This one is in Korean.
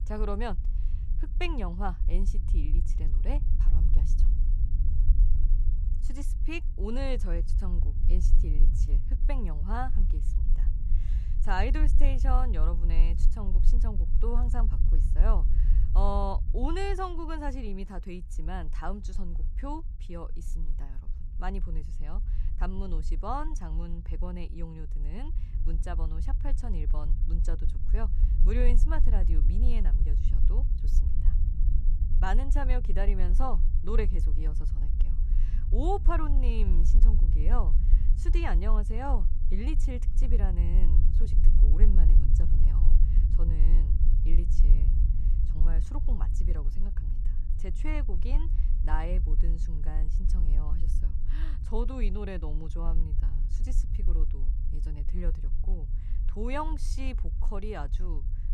자, 그러면 흑백 영화 NCT 127의 노래 바로 함께 하시죠. 수지 스픽 오늘 저의 추천곡 NCT 127 흑백 영화 함께 했습니다. 자, 아이돌 스테이션 여러분의 추천곡 신청곡도 항상 받고 있어요. 어, 오늘 선곡은 사실 이미 다돼 있지만 다음 주 선곡표 비어 있습니다, 여러분. 많이 보내주세요. 단문 50원, 장문 100원의 이용료 드는 문자번호 샵 8001번 문자도 좋고요. 무료인 스마트라디오 미니에 남겨주셔도 좋습니다. 많은 참여 기다리면서 노래 계속 이어서 전할게요. 5585님 신청곡이에요. 수디 안녕하세요. 127 특집이라는 소식 듣고 오랜만에 문자 보내요. 저는 127. 정말 수록곡 맛집이라고 생각합니다. 제 최애곡인 나의 모든 순간 신청해요 하셨어요. 헉, 저도 이 노래 너무 좋아합니다. 수지 스픽으로도 예전에 들려드렸고 도영 씨 보컬이 아주